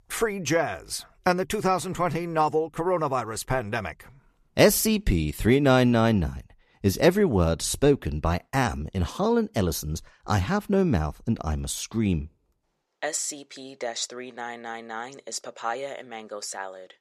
Free Jazz, and the 2020 novel Coronavirus Pandemic. SCP 3999 is every word spoken by Am in Harlan Ellison's I Have No Mouth and I Must Scream. SCP 3999 is Papaya and Mango Salad.